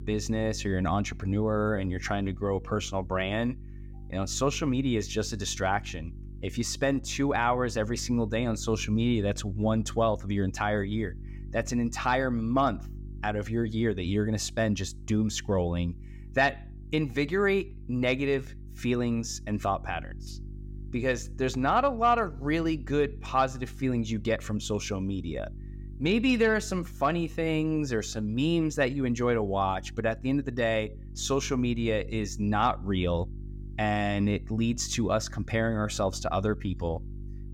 business or you're an entrepreneur and you're trying to grow a personal brand, you know, social media is just a distraction. If you spend two hours every single day on social media, that's 112th of your entire year. That's an entire month out of your year that you're going to spend just doom scrolling that invigorate negative feelings and thought patterns because there's not a lot of really good positive feelings you get from social media. Maybe there are some funny things or some memes that you enjoy to watch, but at the end of the day, social media is not real and it leads to us comparing ourselves to other people,